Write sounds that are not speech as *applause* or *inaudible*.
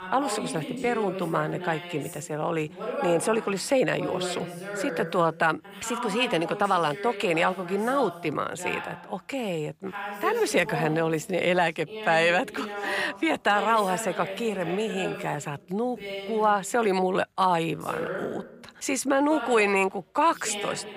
alussa, kun se lähti peruuntumaan ne kaikki, mitä siellä oli, niin se oli kuin seinä juossu. Sitten tuota, sit kun siitä niin tavallaan toki, niin nauttimaan siitä, että okei, että tämmöisiäköhän ne olisi ne eläkepäivät, kun *laughs* viettää rauhassa eikä ole kiire mihinkään saat nukkua. Se oli mulle aivan uutta. Siis mä nukuin niinku 12